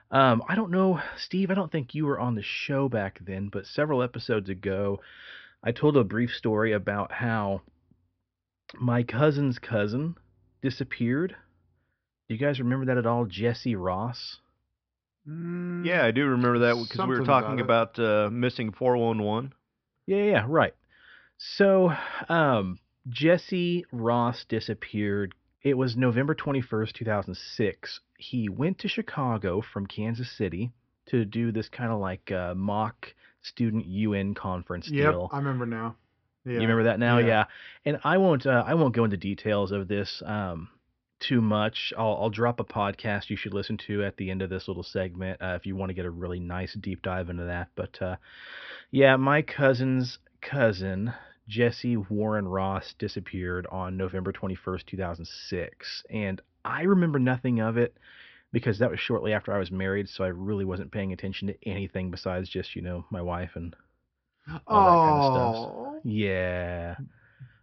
Um, I don't know, Steve. I don't think you were on the show back then, but several episodes ago, I told a brief story about how my cousin's cousin disappeared. Do you guys remember that at all, Jesse Ross? Mm, yeah, I do remember that because we were talking about, about, about uh, missing four one one. Yeah, yeah, right. So, um, Jesse Ross disappeared. It was November twenty first, two thousand six. He went to Chicago from Kansas City to do this kind of like uh, mock student UN conference. Yeah, I remember now. Yeah. you remember that now? Yeah. yeah. And I won't. Uh, I won't go into details of this um, too much. I'll, I'll drop a podcast you should listen to at the end of this little segment uh, if you want to get a really nice deep dive into that. But uh, yeah, my cousin's cousin. Jesse Warren Ross disappeared on November twenty first, two thousand six, and I remember nothing of it because that was shortly after I was married, so I really wasn't paying attention to anything besides just you know my wife and all that oh. kind of stuff. Yeah,